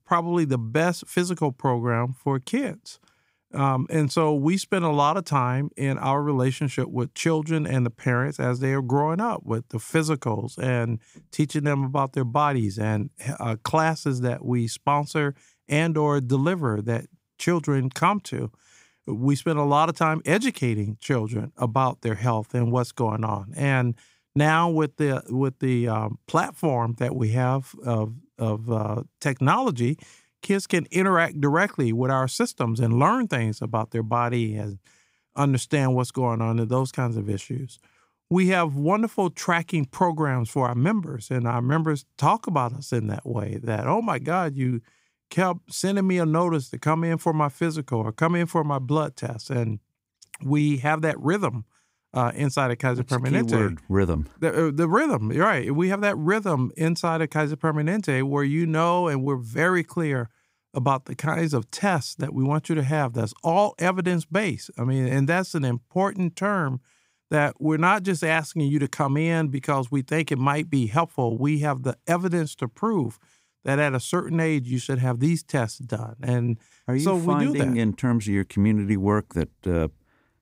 probably the best physical program for kids. Um, and so we spend a lot of time in our relationship with children and the parents as they are growing up with the physicals and teaching them about their bodies and uh, classes that we sponsor and or deliver that children come to we spend a lot of time educating children about their health and what's going on and now with the with the uh, platform that we have of of uh, technology kids can interact directly with our systems and learn things about their body and understand what's going on in those kinds of issues we have wonderful tracking programs for our members and our members talk about us in that way that oh my god you Kept sending me a notice to come in for my physical or come in for my blood test. and we have that rhythm uh, inside of Kaiser What's Permanente. A key word, rhythm, the, uh, the rhythm. Right, we have that rhythm inside of Kaiser Permanente, where you know, and we're very clear about the kinds of tests that we want you to have. That's all evidence based. I mean, and that's an important term that we're not just asking you to come in because we think it might be helpful. We have the evidence to prove. That at a certain age you should have these tests done, and are you so finding we do that? in terms of your community work that uh,